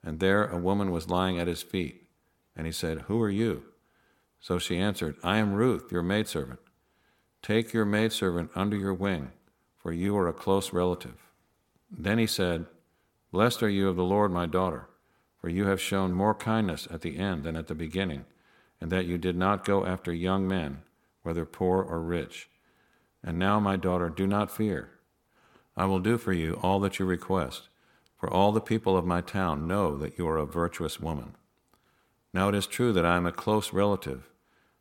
and there a woman was lying at his feet. And he said, Who are you? So she answered, I am Ruth, your maidservant. Take your maidservant under your wing, for you are a close relative. Then he said, Blessed are you of the Lord, my daughter, for you have shown more kindness at the end than at the beginning, and that you did not go after young men, whether poor or rich. And now, my daughter, do not fear. I will do for you all that you request, for all the people of my town know that you are a virtuous woman. Now it is true that I am a close relative.